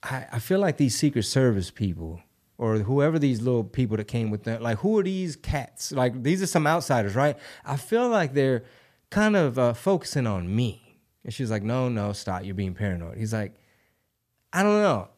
I, I feel like these Secret Service people or whoever these little people that came with them, like who are these cats? Like these are some outsiders, right? I feel like they're kind of uh, focusing on me. And she's like, No, no, stop! You're being paranoid. He's like, I don't know.